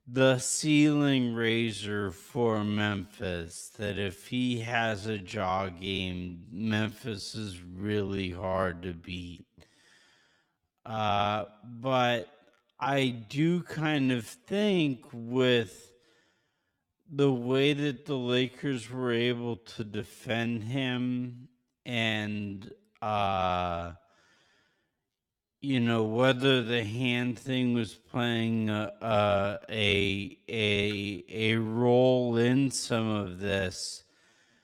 the ceiling raiser for memphis that if he has a jaw game memphis is really hard to beat uh, but i do kind of think with the way that the lakers were able to defend him and uh, you know whether the hand thing was playing a, a, a, a role in some of this